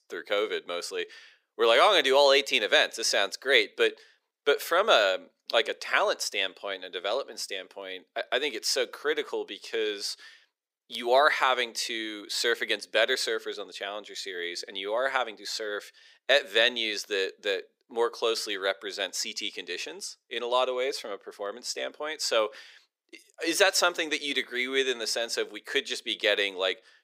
through covid mostly were like oh, i'm going to do all 18 events this sounds great but but, from a like a talent standpoint and a development standpoint, I, I think it's so critical because you are having to surf against better surfers on the Challenger series and you are having to surf at venues that that more closely represent c t conditions in a lot of ways from a performance standpoint. So, is that something that you'd agree with in the sense of we could just be getting like